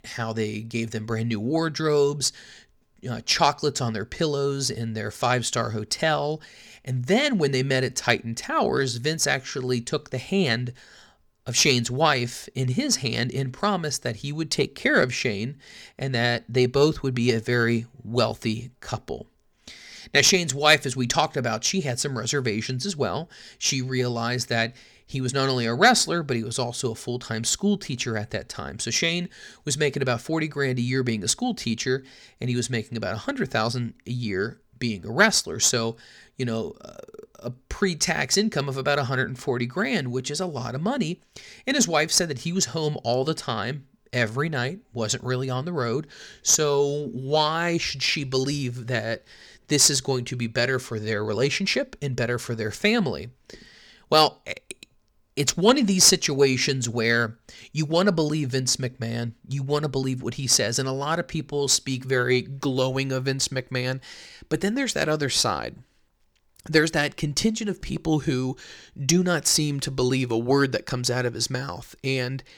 how they gave them brand new wardrobes. Uh, chocolates on their pillows in their five star hotel. And then when they met at Titan Towers, Vince actually took the hand of Shane's wife in his hand and promised that he would take care of Shane and that they both would be a very wealthy couple. Now, Shane's wife, as we talked about, she had some reservations as well. She realized that he was not only a wrestler but he was also a full-time school teacher at that time. So Shane was making about 40 grand a year being a school teacher and he was making about 100,000 a year being a wrestler. So, you know, a pre-tax income of about 140 dollars which is a lot of money. And his wife said that he was home all the time, every night wasn't really on the road. So, why should she believe that this is going to be better for their relationship and better for their family? Well, it's one of these situations where you want to believe Vince McMahon, you want to believe what he says and a lot of people speak very glowing of Vince McMahon but then there's that other side. There's that contingent of people who do not seem to believe a word that comes out of his mouth and